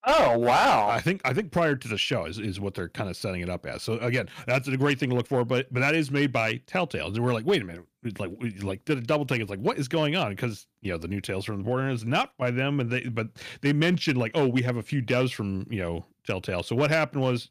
Oh wow! I think I think prior to the show is, is what they're kind of setting it up as. So again, that's a great thing to look for. But but that is made by Telltale, and we're like, wait a minute, it's like we like did a double take. It's like, what is going on? Because you know the new tales from the border is not by them, and they but they mentioned like, oh, we have a few devs from you know Telltale. So what happened was